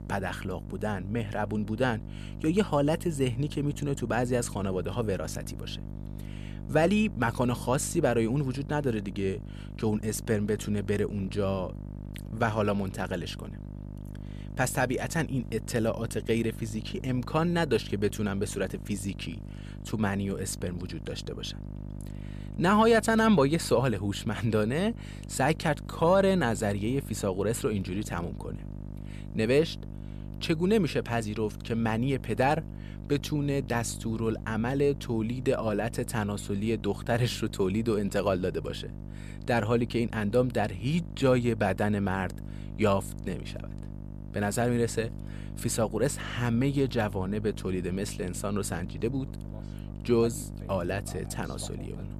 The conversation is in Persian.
بد بودن، مهربون بودن یا یه حالت ذهنی که میتونه تو بعضی از خانواده ها باشه. ولی مکان خاصی برای اون وجود نداره دیگه که اون اسپرم بتونه بره اونجا و حالا منتقلش کنه. پس طبیعتاً این اطلاعات غیر فیزیکی امکان نداشت که بتونن به صورت فیزیکی تو منی و اسپرم وجود داشته باشن. نهایتا هم با یه سوال هوشمندانه سعی کرد کار نظریه فیساغورس رو اینجوری تموم کنه نوشت چگونه میشه پذیرفت که منی پدر بتونه دستورالعمل تولید آلت تناسلی دخترش رو تولید و انتقال داده باشه در حالی که این اندام در هیچ جای بدن مرد یافت نمی شود به نظر می رسه فیساغورس همه جوانه به تولید مثل انسان رو سنجیده بود جز آلت تناسلی اونو